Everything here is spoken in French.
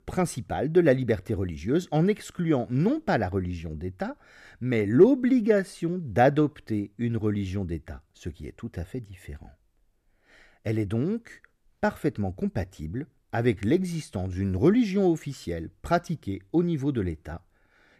principal de la liberté religieuse en excluant non pas la religion d'État, mais l'obligation d'adopter une religion d'État, ce qui est tout à fait différent. Elle est donc parfaitement compatible avec l'existence d'une religion officielle pratiquée au niveau de l'État,